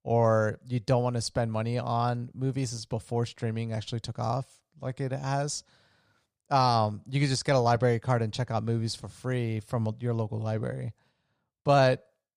or you don't want to spend money on movies is before streaming actually took off like it has um, you can just get a library card and check out movies for free from your local library but